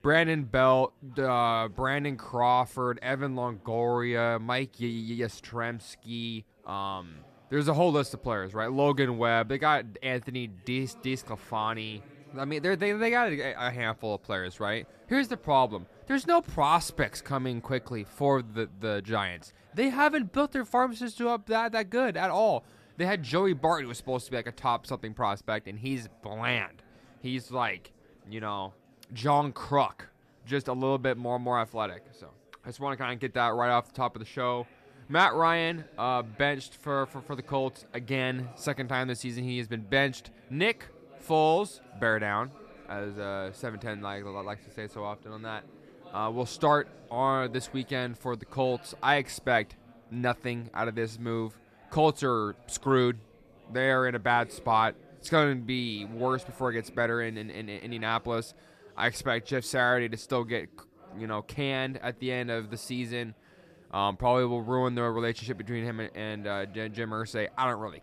Brandon Belt, uh, Brandon Crawford, Evan Longoria, Mike Yesztremski. Um, there's a whole list of players, right? Logan Webb. They got Anthony DiScafani. I mean, they they got a, a handful of players, right? Here's the problem: there's no prospects coming quickly for the, the Giants. They haven't built their pharmacist up that that good at all. They had Joey Barton, who was supposed to be like a top something prospect, and he's bland. He's like, you know, John Crook, just a little bit more more athletic. So I just want to kind of get that right off the top of the show. Matt Ryan, uh, benched for for, for the Colts again, second time this season he has been benched. Nick falls bear down as 710 uh, like, likes to say so often on that uh, we'll start on this weekend for the colts i expect nothing out of this move colts are screwed they're in a bad spot it's going to be worse before it gets better in, in, in, in indianapolis i expect jeff saturday to still get you know canned at the end of the season um, probably will ruin the relationship between him and, and uh, jim ursay i don't really